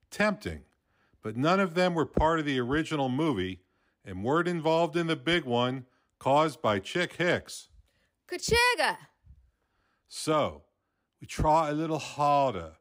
Tempting. But none of them were part of the original movie and weren't involved in the big one caused by Chick Hicks. Kachiga. So, we try a little harder,